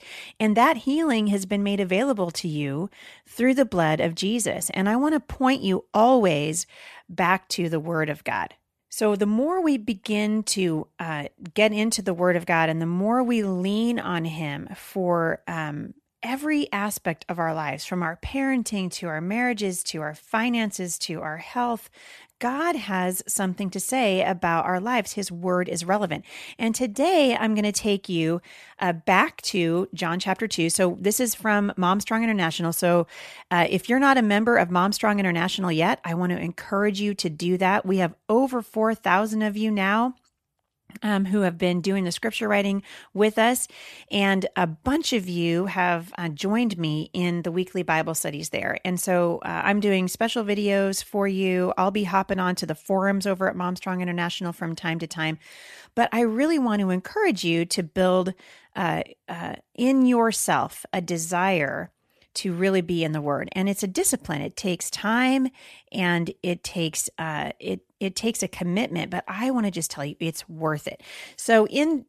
And that healing has been made available to you through the blood of Jesus. And I want to point you always back to the Word of God. So the more we begin to uh, get into the Word of God and the more we lean on Him for, um, Every aspect of our lives, from our parenting to our marriages to our finances to our health, God has something to say about our lives. His word is relevant. And today I'm going to take you uh, back to John chapter 2. So this is from Momstrong International. So uh, if you're not a member of Momstrong International yet, I want to encourage you to do that. We have over 4,000 of you now. Um, who have been doing the scripture writing with us and a bunch of you have uh, joined me in the weekly bible studies there and so uh, i'm doing special videos for you i'll be hopping on to the forums over at momstrong international from time to time but i really want to encourage you to build uh, uh, in yourself a desire to really be in the word and it's a discipline it takes time and it takes uh, it it takes a commitment but i want to just tell you it's worth it so in